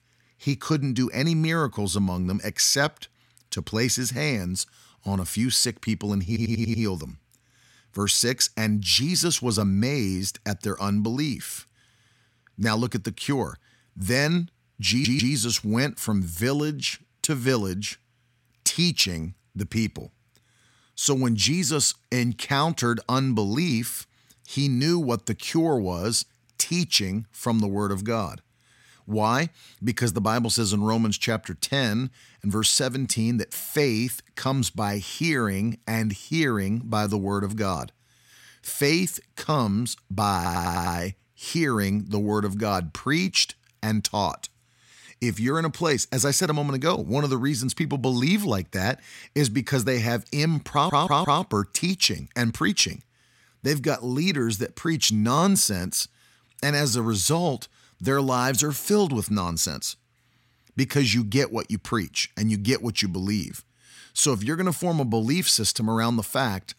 he couldn't do any miracles among them except to place his hands on on a few sick people and heal them. Verse 6 And Jesus was amazed at their unbelief. Now look at the cure. Then Jesus went from village to village teaching the people. So when Jesus encountered unbelief, he knew what the cure was teaching from the Word of God. Why? Because the Bible says in Romans chapter 10 and verse 17 that faith comes by hearing and hearing by the word of God. Faith comes by hearing the word of God preached and taught. If you're in a place, as I said a moment ago, one of the reasons people believe like that is because they have improper teaching and preaching. They've got leaders that preach nonsense, and as a result, their lives are filled with nonsense. Because you get what you preach and you get what you believe. So, if you're going to form a belief system around the fact